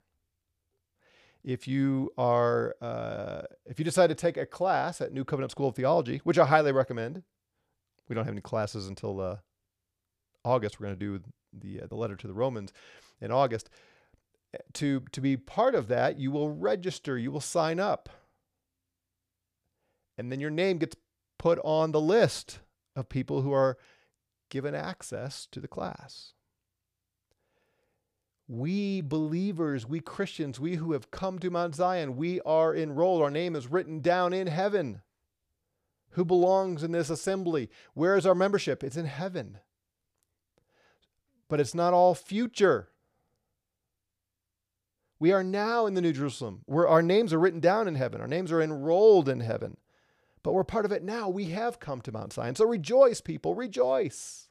If you are uh, if you decide to take a class at New Covenant School of Theology, which I highly recommend, we don't have any classes until the uh, August, we're going to do the, uh, the letter to the Romans in August. To, to be part of that, you will register, you will sign up. And then your name gets put on the list of people who are given access to the class. We believers, we Christians, we who have come to Mount Zion, we are enrolled. Our name is written down in heaven. Who belongs in this assembly? Where is our membership? It's in heaven. But it's not all future. We are now in the New Jerusalem, where our names are written down in heaven. Our names are enrolled in heaven, but we're part of it now. We have come to Mount Zion. So rejoice, people, rejoice,